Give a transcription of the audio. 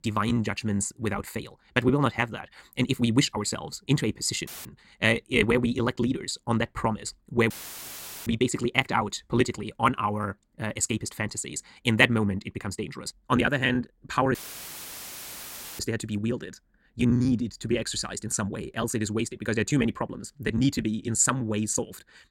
divine judgments without fail. But we will not have that. And if we wish ourselves into a position uh, where we elect leaders on that promise, where we basically act out politically on our uh, escapist fantasies, in that moment it becomes dangerous. On the other hand, power is there to be wielded you need it to be exercised in some way else it is wasted because there are too many problems that need to be in some way solved